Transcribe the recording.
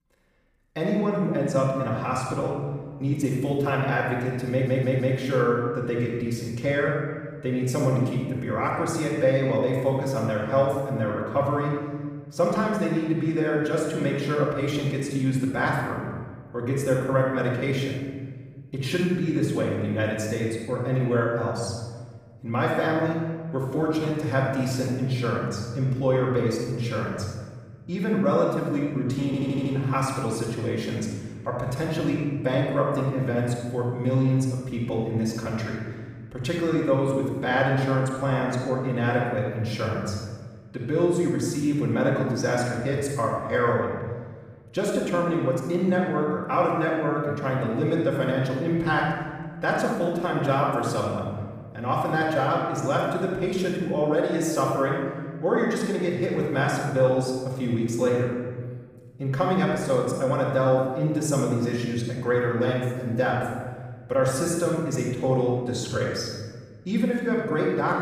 Anyone who ends up in a hospital needs a full time advocate to make sure that they get decent care. They need someone to keep the bureaucracy at bay while they focus on their health and their recovery. Sometimes they need to be there just to make sure a patient gets to use the bathroom or gets their correct medication. It shouldn't be this way in the United States or anywhere else. In my family, we're fortunate to have decent insurance, employer based insurance. Even relatively routine hospital situations are potentially bankrupting events for millions of people in this country, particularly those with bad insurance plans or inadequate insurance. The bills you receive when medical disaster hits are harrowing. Just determining what's in network or out of network and trying to limit the financial impact that's a full time job for someone. And often that job is left to the patient who already is suffering, or you're just gonna get hit with massive bills a few weeks later. In coming episodes, I wanna delve into some of these issues at greater length and depth, but our system is a total disgrace. Even if you have great